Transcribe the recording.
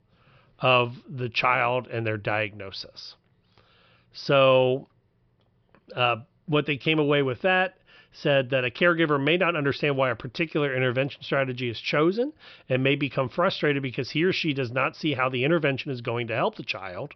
of the child and their diagnosis. So, uh, what they came away with that said that a caregiver may not understand why a particular intervention strategy is chosen and may become frustrated because he or she does not see how the intervention is going to help the child.